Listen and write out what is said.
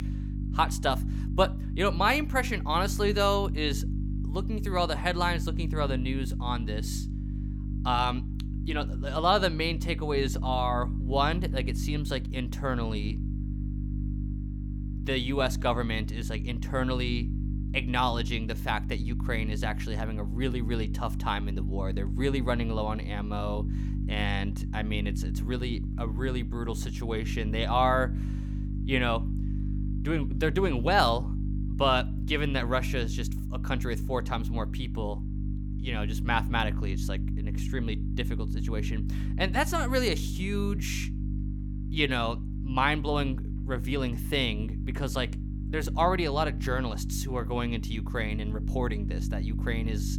hot stuff. But, you know, my impression honestly though is looking through all the headlines, looking through all the news on this, um you know a lot of the main takeaways are one like it seems like internally the US government is like internally acknowledging the fact that Ukraine is actually having a really really tough time in the war they're really running low on ammo and i mean it's it's really a really brutal situation they are you know doing they're doing well but given that russia is just a country with four times more people you know just mathematically it's like an extremely difficult situation and that's not really a huge you know mind-blowing revealing thing because like there's already a lot of journalists who are going into Ukraine and reporting this that Ukraine is